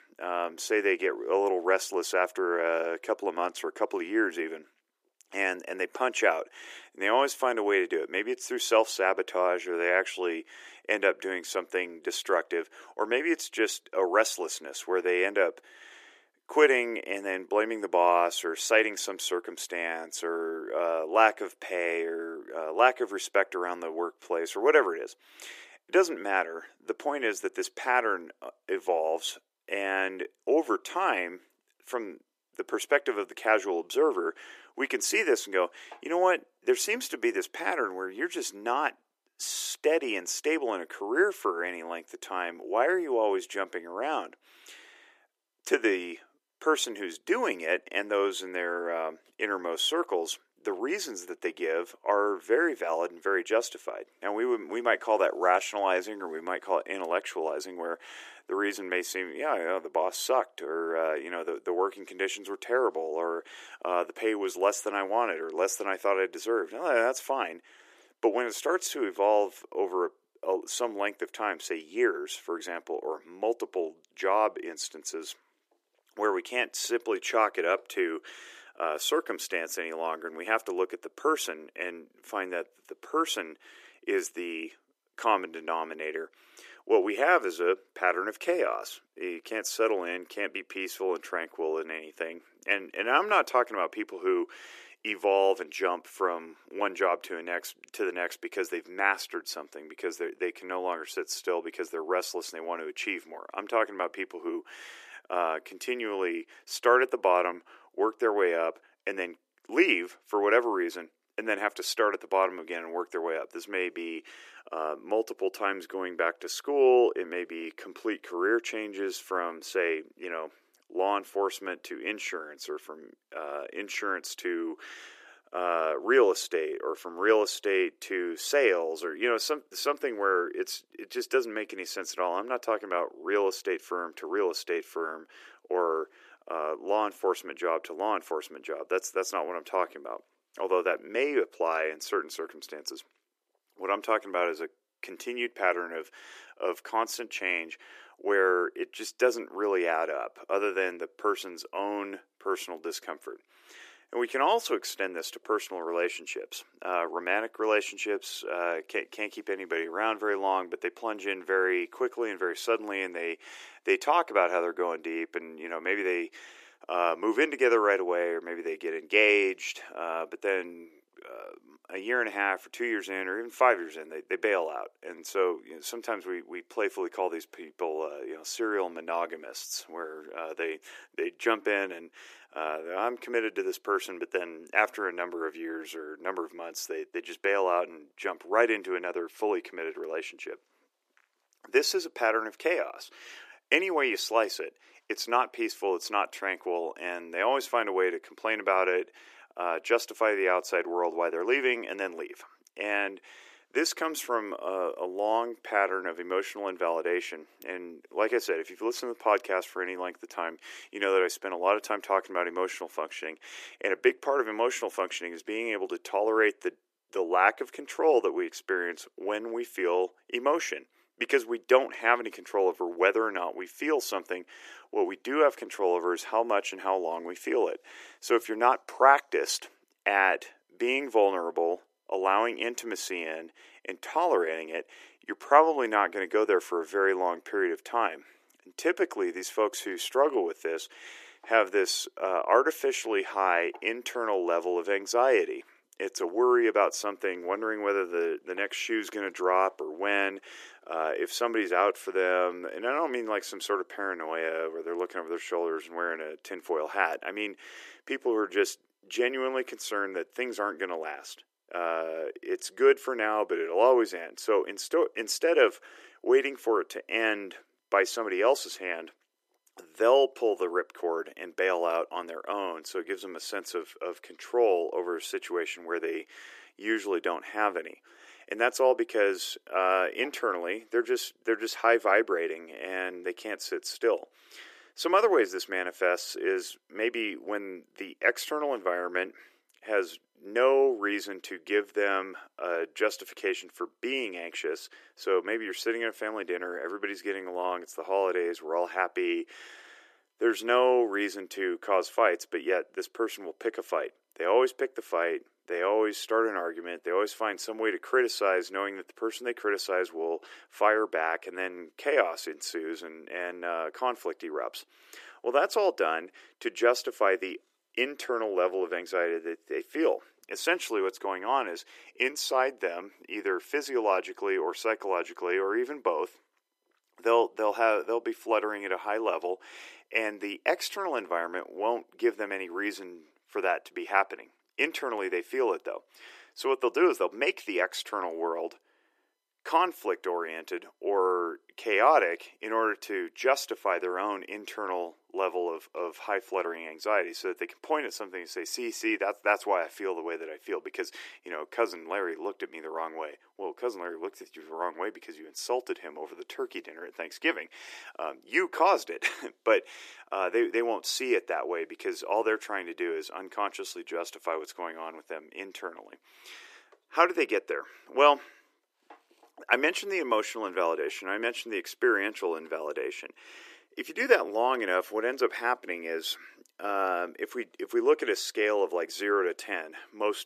Um, say they get a little restless after a couple of months or a couple of years, even, and and they punch out. And they always find a way to do it. Maybe it's through self sabotage, or they actually end up doing something destructive, or maybe it's just a restlessness where they end up. Quitting and then blaming the boss or citing some circumstance or uh, lack of pay or uh, lack of respect around the workplace or whatever it is. It doesn't matter. The point is that this pattern evolves. And over time, from the perspective of the casual observer, we can see this and go, you know what? There seems to be this pattern where you're just not steady and stable in a career for any length of time. Why are you always jumping around? To the person who's doing it and those in their um, innermost circles, the reasons that they give are very valid and very justified. Now we, would, we might call that rationalizing or we might call it intellectualizing where the reason may seem, yeah you know, the boss sucked or uh, you know the, the working conditions were terrible or uh, the pay was less than I wanted or less than I thought I' deserved. No, that's fine. But when it starts to evolve over some length of time, say years, for example, or multiple job instances, where we can't simply chalk it up to uh, circumstance any longer, and we have to look at the person and find that the person is the common denominator. What we have is a pattern of chaos you can't settle in can't be peaceful and tranquil in anything and and I'm not talking about people who evolve and jump from one job to the next to the next because they've mastered something because they they can no longer sit still because they're restless and they want to achieve more. I'm talking about people who. Uh, continually start at the bottom work their way up and then leave for whatever reason and then have to start at the bottom again and work their way up this may be uh, multiple times going back to school it may be complete career changes from say you know law enforcement to insurance or from uh, insurance to uh, real estate or from real estate to sales or you know some, something where it's, it just doesn't make any sense at all i'm not talking about real estate firm to real estate firm or uh, law enforcement job to law enforcement job that's, that's not what i'm talking about although that may apply in certain circumstances what i'm talking about is a continued pattern of, of constant change where it just doesn't really add up other than the person's own personal discomfort and we can also extend this to personal relationships, uh, romantic relationships. Uh, can't, can't keep anybody around very long, but they plunge in very quickly and very suddenly. And they they talk about how they're going deep, and you know maybe they uh, move in together right away, or maybe they get engaged. Uh, but then uh, a year and a half or two years in, or even five years in, they, they bail out. And so you know, sometimes we we playfully call these people uh, you know serial monogamists, where uh, they they jump in and. Uh, I'm committed to this person, but then after a number of years or number of months, they, they just bail out and jump right into another fully committed relationship. This is a pattern of chaos. Any way you slice it, it's not peaceful, it's not tranquil, and they always find a way to complain about it, uh, justify the outside world why they're leaving, and then leave. And this comes from a, a long pattern of emotional invalidation and like i said if you've listened to the podcast for any length of time you know that i spend a lot of time talking about emotional functioning and a big part of emotional functioning is being able to tolerate the, the lack of control that we experience when we feel emotion because we don't have any control over whether or not we feel something what we do have control over is how much and how long we feel it so if you're not practiced at being vulnerable allowing intimacy in, and tolerating it, you're probably not gonna go there for a very long period of time. And typically, these folks who struggle with this have this uh, artificially high internal level of anxiety. It's a worry about something, wondering whether the, the next shoe's gonna drop or when, uh, if somebody's out for them. And I don't mean like some sort of paranoia where they're looking over their shoulders and wearing a tinfoil hat. I mean people who are just genuinely concerned that things aren't gonna last. Uh, it's good for now, but it'll always end. So in sto- instead of waiting for it to end by somebody else's hand, they'll pull the rip cord and bail out on their own. so it gives them a sense of, of control over a situation where they usually don't have any. And that's all because uh, internally they're just they're just high vibrating and they can't sit still. Some other ways this manifests is maybe when the external environment, has no reason to give them a justification for being anxious so maybe you're sitting at a family dinner everybody's getting along it's the holidays we're all happy there's no reason to cause fights but yet this person will pick a fight they always pick the fight they always start an argument they always find some way to criticize knowing that the person they criticize will fire back and then chaos ensues and and uh, conflict erupts well that's all done to justify the Internal level of anxiety that they feel. Essentially, what's going on is inside them, either physiologically or psychologically or even both, they'll, they'll, have, they'll be fluttering at a high level, and the external environment won't give them any reason for that to be happening. Internally, they feel it though. So, what they'll do is they'll make the external world. Conflict oriented or chaotic in order to justify their own internal level of, of high fluttering anxiety so that they can point at something and say, See, see, that's, that's why I feel the way that I feel because, you know, cousin Larry looked at me the wrong way. Well, cousin Larry looked at you the wrong way because you insulted him over the turkey dinner at Thanksgiving. Um, you caused it, but uh, they, they won't see it that way because all they're trying to do is unconsciously justify what's going on with them internally. How did they get there? Well, I mentioned the emotional invalidation. I mentioned the experiential invalidation. If you do that long enough, what ends up happening is um, if, we, if we look at a scale of like zero to 10,